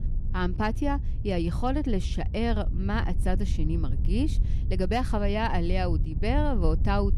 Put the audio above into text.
האמפתיה היא היכולת לשער מה הצד השני מרגיש לגבי החוויה עליה הוא דיבר ואותה הוא